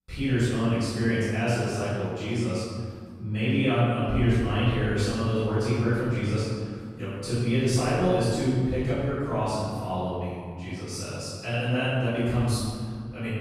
peter's own experience as a disciple of jesus maybe on on peter's mind here some of those words he heard from jesus you know to be a disciple is to pick up your cross and follow me jesus says and and that that becomes i mean